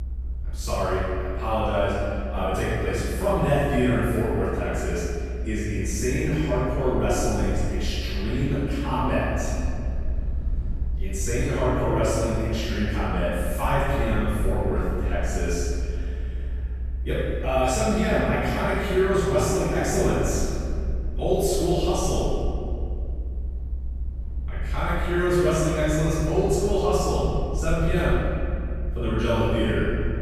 I'm sorry. I apologize. Uh, but taking place from that theater in Fort Worth, Texas is Insane Hardcore Wrestling's Extreme Combat. Insane Hardcore Wrestling Extreme Combat, 5 p.m., Fort Worth, Texas. Yep, uh, seven p.m. Iconic Heroes Wrestling Excellence, old school hustle. Iconic Heroes Wrestling Excellence, old school hustle. Seven p.m. from the Rogella Theater